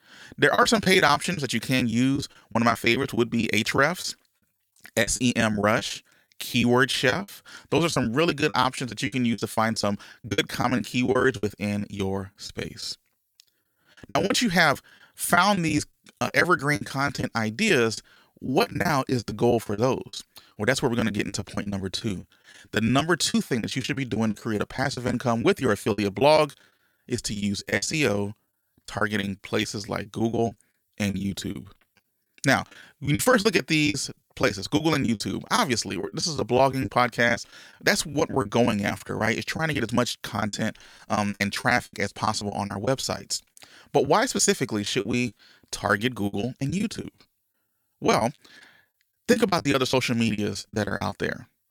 There are some paid options that you can use. One of my favorites would be hrefs, SEMrush, Keyword Chef. Those are some really good options that you can use to find some good common keywords within your space. Now, once you have Found these uh, evergreen content ideas. What now is the goal for those? Well, that's where we're going to get into point number two. The number two thing that you should be doing to create a passive income with your affiliate blog is to use SEO targeting places like Google and YouTube. Now, when you first look at these, Places, Google and YouTube. Obviously, this is a blogging podcast. That's what we're going after, right? It's trying to get as much content um, and traffic as possible on our websites. But why specifically should we target Google and YouTube? Well, think about the other social medias that are out there